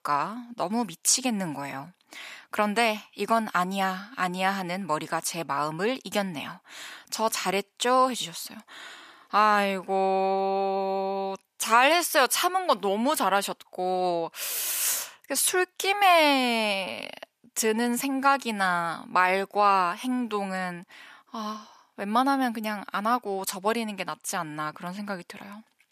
너무 미치겠는 거예요. 그런데 이건 아니야, 아니야 하는 머리가 제 마음을 이겼네요. 저 잘했죠? 해주셨어요. 아이고, 잘했어요. 참은 거 너무 잘하셨고, 술김에, 드는 생각이나 말과 행동은 아 어, 웬만하면 그냥 안 하고 져버리는 게 낫지 않나 그런 생각이 들어요